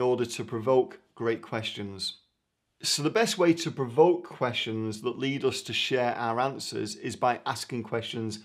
order to provoke great questions? So, the best way to provoke questions that lead us to share our answers is by asking questions